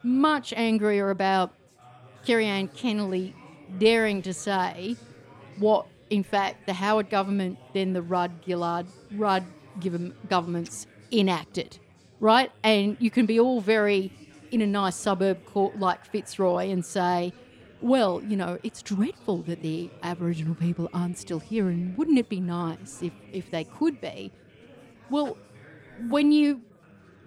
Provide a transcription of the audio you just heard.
much angrier about kerry ann kennelly daring to say what, in fact, the howard government then the rudd-gillard, rudd-given governments enacted. right. and you can be all very, in a nice suburb, court like fitzroy, and say, well, you know, it's dreadful that the aboriginal people aren't still here and wouldn't it be nice if if they could be. well, when you